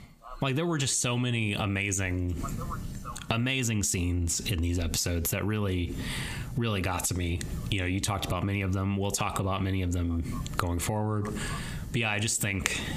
like, there were just so many amazing, amazing scenes in these episodes that really, really got to me. You know, you talked about many of them. We'll talk about many of them going forward. But yeah, I just think